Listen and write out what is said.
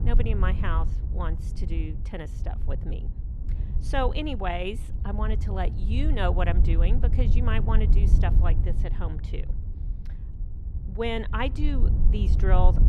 nobody in my house wants to do tennis stuff with me. So, anyways, I wanted to let you know what I'm doing because you might want to do stuff like this at home too. When I do these drills,